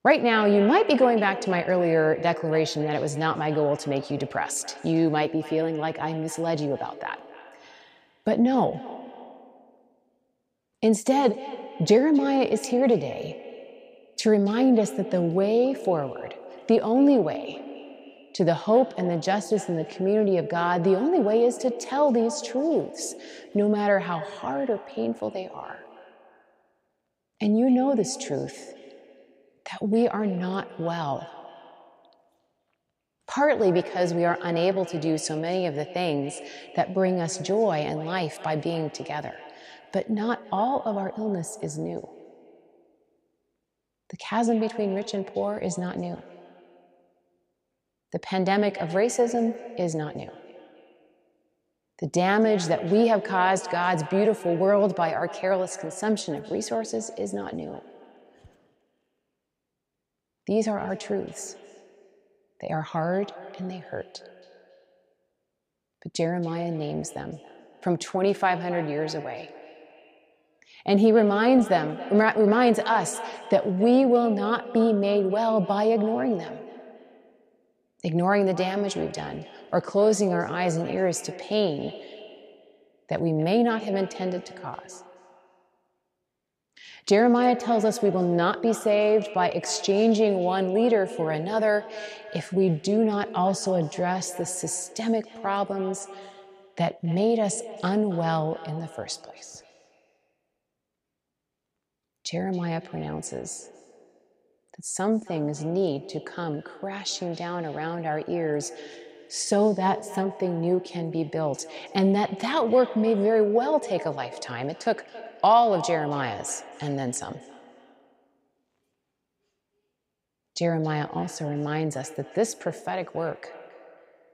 right now you might be going back to my earlier declaration that it was not my goal to make you depressed you might be feeling like i misled you about that but no instead jeremiah is here today to remind us that the way forward the only way to the hope and the justice and the community of god the only way is to tell these truths no matter how hard or painful they are and you know this truth. That we are not well, partly because we are unable to do so many of the things that bring us joy and life by being together. But not all of our illness is new. The chasm between rich and poor is not new. The pandemic of racism is not new. The damage that we have caused God's beautiful world by our careless consumption of resources is not new. These are our truths. They are hard and they hurt. But Jeremiah names them from 2,500 years away. And he reminds, them, reminds us that we will not be made well by ignoring them, ignoring the damage we've done, or closing our eyes and ears to pain that we may not have intended to cause. Jeremiah tells us we will not be saved by exchanging one leader for another if we do not also address the systemic problems that made us unwell in the first place. Jeremiah pronounces that some things need to come crashing down around our ears so that something new can be built, and that that work may very well take a lifetime. It took all of Jeremiah's and then some. Jeremiah also reminds us that this prophetic work,